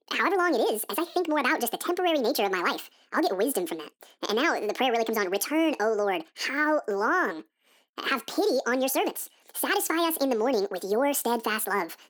however long it is, as I think more about just the temporary nature of my life, I'll get wisdom from that. And now the prayer really comes on, return, O Lord, how long? Have pity on your servants. Satisfy us in the morning with your steadfast love,